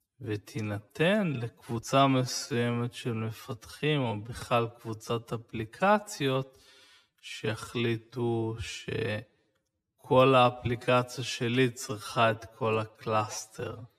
ותינתן לקבוצה מסוימת של מפתחים או בכלל קבוצת אפליקציות שיחליטו שכל האפליקציה שלי צריכה את כל הקלאסטר.